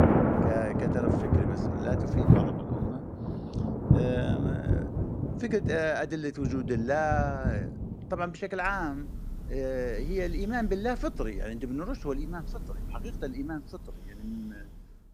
كترف فكري بس لا تفيد وضع الامه فكره ادله وجود الله طبعا بشكل عام هي الايمان بالله فطري يعني ابن رشد هو الايمان فطري حقيقه الايمان فطري يعني